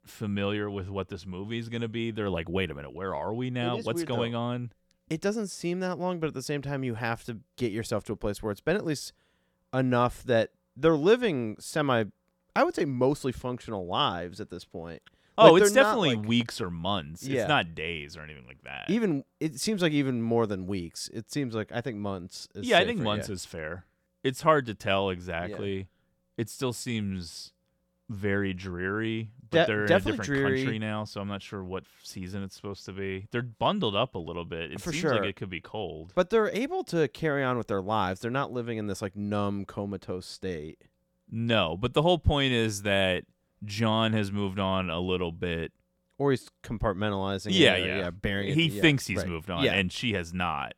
familiar with what this movie is going to be, they're like, "Wait a minute, where are we now? What's going though- on?" It doesn't seem that long, but at the same time you have to get yourself to a place where it's been at least enough that they're living semi I would say mostly functional lives at this point. Oh, like, it's definitely not, like, weeks or months. Yeah. It's not days or anything like that. Even it seems like even more than weeks. It seems like I think months is Yeah, safer. I think months yeah. is fair. It's hard to tell exactly. Yeah. It still seems very dreary but De- they're in a different dreary. country now, so I'm not sure what season it's supposed to be. They're bundled up a little bit. It For seems sure. like it could be cold. But they're able to carry on with their lives. They're not living in this like numb, comatose state. No, but the whole point is that John has moved on a little bit. Or he's compartmentalizing. Yeah, it, yeah. Or, yeah he to, thinks yeah, he's right. moved on, yeah. and she has not.